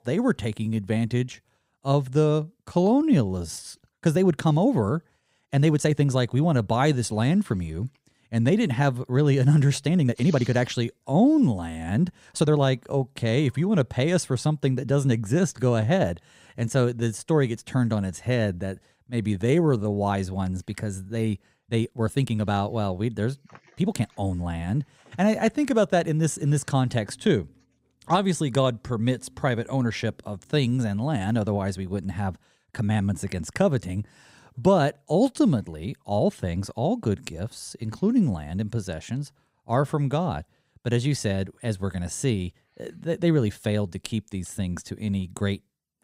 they were taking advantage of the colonialists. Cause they would come over and they would say things like, We want to buy this land from you and they didn't have really an understanding that anybody could actually own land. So they're like, Okay, if you want to pay us for something that doesn't exist, go ahead. And so the story gets turned on its head that maybe they were the wise ones because they they were thinking about, well, we there's People can't own land, and I, I think about that in this in this context too. Obviously, God permits private ownership of things and land; otherwise, we wouldn't have commandments against coveting. But ultimately, all things, all good gifts, including land and possessions, are from God. But as you said, as we're going to see, they really failed to keep these things to any great,